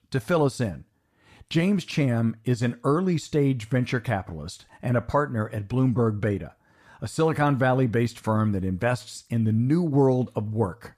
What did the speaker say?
to fill us in. James Cham is an early stage venture capitalist and a partner at Bloomberg Beta, a Silicon Valley based firm that invests in the new world of work.